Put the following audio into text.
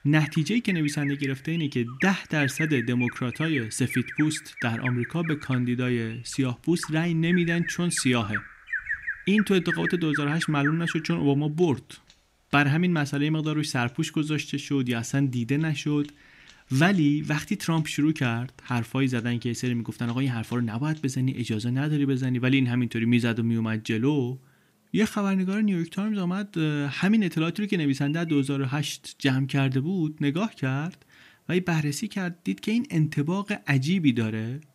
نتیجه که نویسنده گرفته اینه که ده درصد دموکرات های سفید پوست در آمریکا به کاندیدای سیاه پوست رأی نمیدن چون سیاهه این تو انتخابات 2008 معلوم نشد چون اوباما برد بر همین مسئله مقدار روش سرپوش گذاشته شد یا اصلا دیده نشد ولی وقتی ترامپ شروع کرد حرفایی زدن که سری میگفتن آقا این حرفا رو نباید بزنی اجازه نداری بزنی ولی این همینطوری میزد و میومد جلو یه خبرنگار نیویورک تایمز آمد همین اطلاعاتی رو که نویسنده 2008 جمع کرده بود نگاه کرد و بررسی کرد دید که این انتباق عجیبی داره